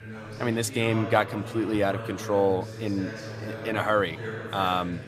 I mean, this game got completely out of control in in a hurry. Um